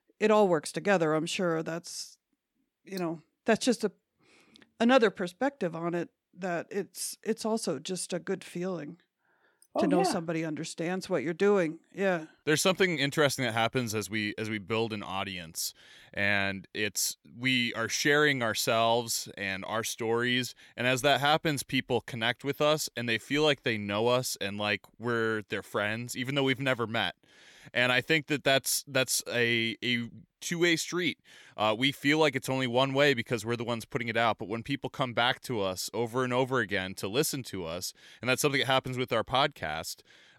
it all works together i'm sure that's you know that's just a another perspective on it that it's it's also just a good feeling oh, to know yeah. somebody understands what you're doing yeah there's something interesting that happens as we as we build an audience and it's we are sharing ourselves and our stories and as that happens people connect with us and they feel like they know us and like we're their friends even though we've never met and I think that that's that's a a two way street. Uh, we feel like it's only one way because we're the ones putting it out. But when people come back to us over and over again to listen to us, and that's something that happens with our podcast,